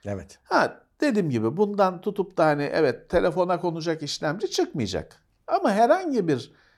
Evet. Ha dediğim gibi bundan tutup da hani, evet telefona konacak işlemci çıkmayacak. Ama herhangi bir